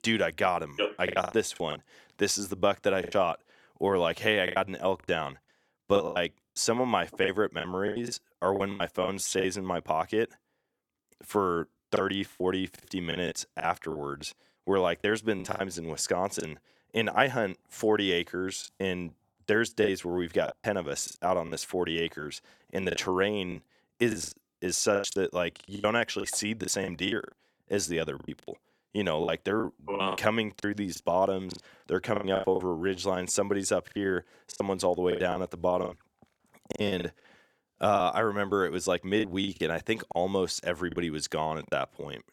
"Dude, I got him. Yep. I got this one. This is the buck that I shot." Or like, "Hey, I got an elk down." But like some of my favorite memories when my phone stays in my pocket for 30 40 50 minutes afterwards we're like there's been times in wisconsin and i hunt 40 acres and there's days where we've got 10 of us out on this 40 acres and the terrain is is such that like you don't actually see the same deer as the other people you know like they're wow. coming through these bottoms they're coming up over a ridgeline somebody's up here someone's all the way down at the bottom and uh, I remember it was like midweek and I think almost everybody was gone at that point.